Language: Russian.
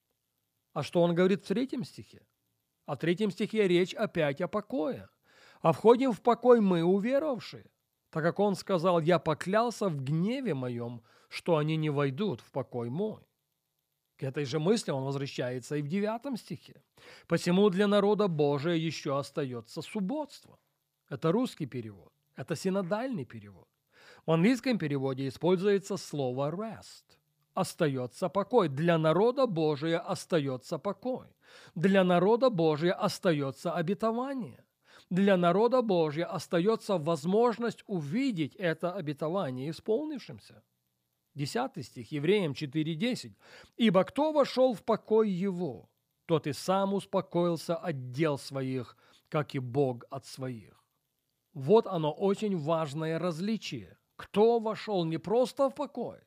А что он говорит в третьем стихе? О третьем стихе речь опять о покое. А входим в покой мы, уверовавшие. Так как он сказал, я поклялся в гневе моем, что они не войдут в покой мой. К этой же мысли он возвращается и в девятом стихе. «Посему для народа Божия еще остается субботство». Это русский перевод, это синодальный перевод. В английском переводе используется слово «rest». Остается покой. Для народа Божия остается покой. Для народа Божия остается обетование. Для народа Божия остается возможность увидеть это обетование исполнившимся. Десятый стих, Евреям 4.10. «Ибо кто вошел в покой его, тот и сам успокоился от дел своих, как и Бог от своих». Вот оно очень важное различие. Кто вошел не просто в покой,